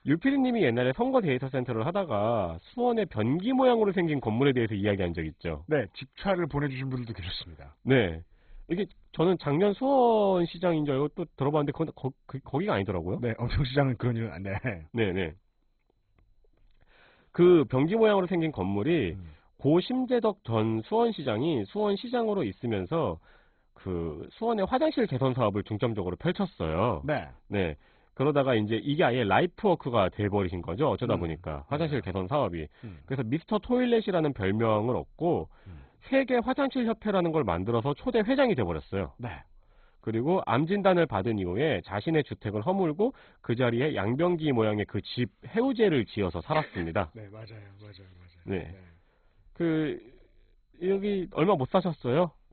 유피 d 님이 옛날에 선거 데이터 센터를 하다가 수원의 변기 모양으로 생긴 건물에 대해서 이야기한 적 있죠. 네, 직차를 보내주신 분들도 계셨습니다. 네, 이게 저는 작년 수원시장인 줄 알고 또 들어봤는데 거, 거기가 아니더라고요. 네, 엄청시장은 그런 일은 안 돼. 네. 네, 네, 그 변기 모양으로 생긴 건물이 음. 고 심재덕 전 수원시장이 수원시장으로 있으면서. 그수원의 화장실 개선 사업을 중점적으로 펼쳤어요. 네. 네. 그러다가 이제 이게 아예 라이프워크가 돼 버리신 거죠. 어쩌다 네. 보니까. 화장실 맞아요. 개선 사업이. 음. 그래서 미스터 토일렛이라는 별명을 얻고 음. 세계 화장실 협회라는 걸 만들어서 초대 회장이 돼 버렸어요. 네. 그리고 암 진단을 받은 이후에 자신의 주택을 허물고 그 자리에 양변기 모양의 그집 해우제를 지어서 살았습니다. 네, 맞아요. 맞아요. 맞아요. 네. 네. 그 여기 얼마 못 사셨어요?